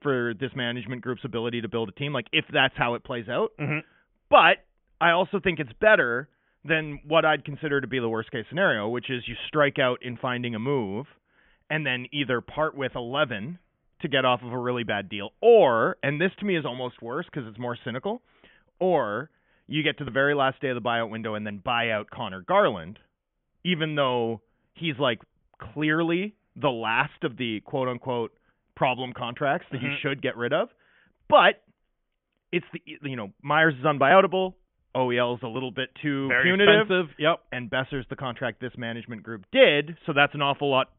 for this management group's ability to build a team. Like if that's how it plays out. Mm-hmm. But I also think it's better. Than what I'd consider to be the worst case scenario, which is you strike out in finding a move and then either part with 11 to get off of a really bad deal, or, and this to me is almost worse because it's more cynical, or you get to the very last day of the buyout window and then buy out Connor Garland, even though he's like clearly the last of the quote unquote problem contracts that mm-hmm. you should get rid of. But it's the, you know, Myers is unbuyoutable. OEL is a little bit too Very punitive, expensive. yep. And Besser's the contract this management group did, so that's an awful lot